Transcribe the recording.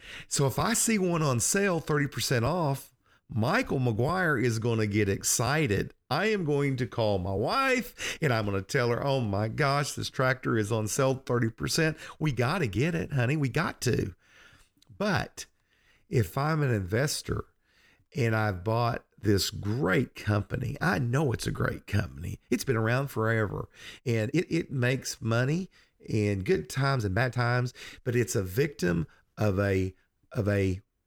so, if I see one on sale 30% off, Michael McGuire is going to get excited. I am going to call my wife and I'm going to tell her, Oh my gosh, this tractor is on sale 30%. We got to get it, honey. We got to. But if I'm an investor and I've bought, this great company, I know it's a great company. It's been around forever, and it it makes money in good times and bad times. But it's a victim of a of a